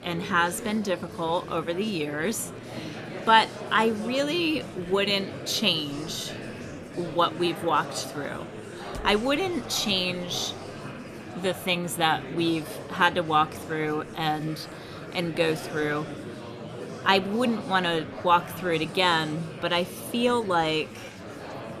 and has been difficult over the years, but I really wouldn't change what we've walked through. I wouldn't change the things that we've had to walk through and and go through. I wouldn't want to walk through it again, but I feel like